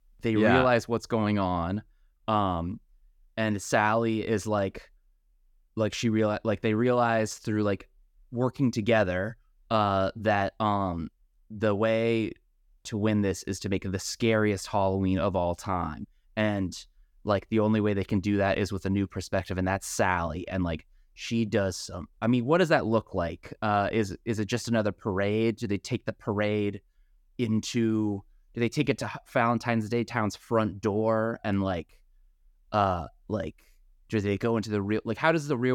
they yeah. realize what's going on um and Sally is like, like she realized, like they realize through like working together, uh, that um the way to win this is to make it the scariest Halloween of all time, and like the only way they can do that is with a new perspective, and that's Sally, and like she does some. I mean, what does that look like? Uh, is is it just another parade? Do they take the parade into? Do they take it to Valentine's Day Town's front door and like? Uh, like, do they go into the real? Like, how does the